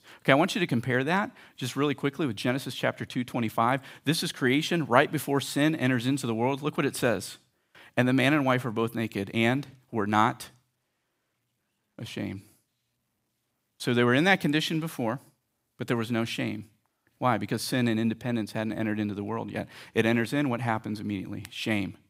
Okay, I want you to compare that just really quickly with Genesis chapter 2 25. This is creation right before sin enters into the world. Look what it says. And the man and wife are both naked and were not ashamed. So they were in that condition before, but there was no shame. Why? Because sin and independence hadn't entered into the world yet. It enters in what happens immediately shame,